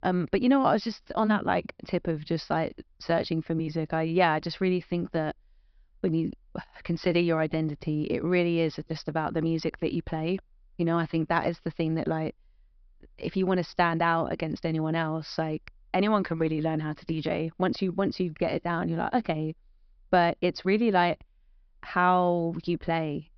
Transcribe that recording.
um but you know what? i was just on that like tip of just like searching for music i yeah i just really think that when you consider your identity it really is just about the music that you play you know i think that is the thing that like if you want to stand out against anyone else like anyone can really learn how to dj once you once you get it down you're like okay but it's really like how you play